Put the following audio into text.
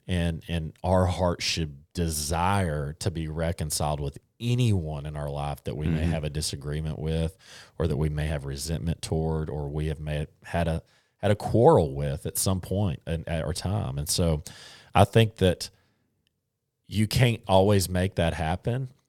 and and our heart should desire to be reconciled with anyone in our life that we mm-hmm. may have a disagreement with, or that we may have resentment toward or we have may had a had a quarrel with at some point in, at our time, and so I think that you can't always make that happen